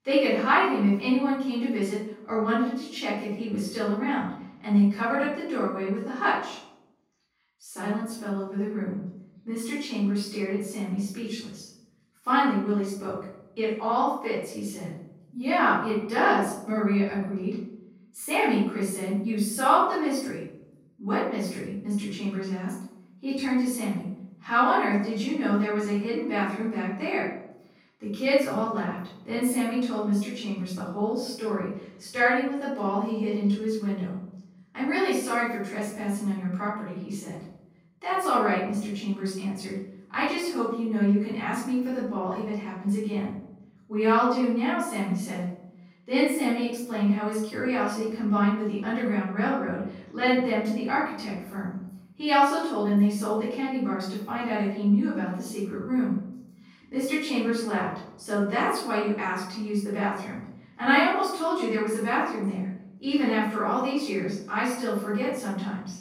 They could hide him if anyone came to visit or wanted to check if he was still around, and they covered up the doorway with a hutch. Silence fell over the room. Mr. Chambers stared at Sammy speechless. Finally, Willie spoke. "It all fits," he said. "Yeah, it does," Maria agreed. "Sammy," Chris said, "you solved the mystery." "What mystery?" Mr. Chambers asked. He turned to Sammy. How on earth did you know there was a hidden bathroom back there? The kids all laughed. Then Sammy told mister Chambers the whole story, starting with the ball he hid into his window. I'm really sorry for trespassing on your property, he said. That's all right, mister Chambers answered. I just hope you know you can ask me for the ball if it happens again. We all do now, Sammy said. Then Sammy explained how his curiosity combined with the Underground Railroad, led them to the architect firm. He also told him they sold the candy bars to find out if he knew about the secret room. Mr. Chambers laughed. So that's why you asked to use the bathroom. And I almost told you there was a bathroom there. Even after all these years, I still forget sometimes.